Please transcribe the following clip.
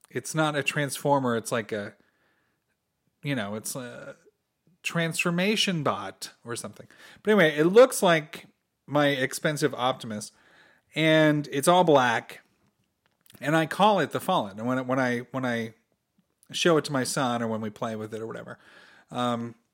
it's not a transformer. It's like a, you know, it's a transformation bot or something. But anyway, it looks like my expensive Optimus, and it's all black. And I call it the Fallen. And when I when I when I show it to my son, or when we play with it, or whatever, um,